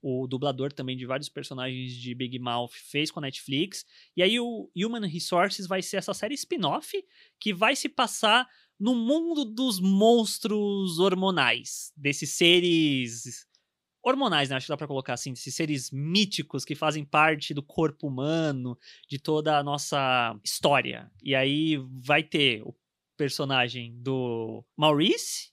o dublador também de vários personagens de Big Mouth fez com a Netflix. E aí o Human Resources vai ser essa série spin-off que vai se passar no mundo dos monstros hormonais, desses seres hormonais, né? acho que dá para colocar assim, desses seres míticos que fazem parte do corpo humano de toda a nossa história. E aí vai ter o personagem do Maurice